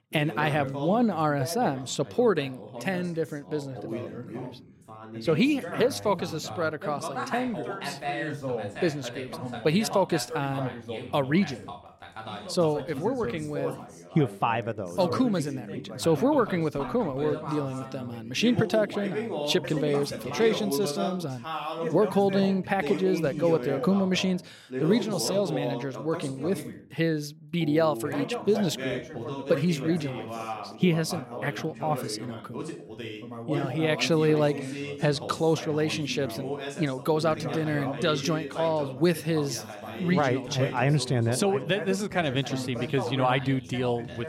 And I have one RSM supporting 10 different business development leaders. So he his focus is spread across like 10 groups, business groups, but he's focused on a region so if we're working with you have five of those okuma's right? in that region so if we're working with okuma we're dealing with them on machine protection on chip conveyors and filtration systems on work holding packages that go with the okuma machines the regional sales manager is working with his bdl for each business group but he's regionally focused he has an actual office in okuma you know he actually like has close relationships and you know goes out to dinner and does joint calls with his Regional right. I, I understand that. So, I, th- this is kind of interesting because, you know, I do deal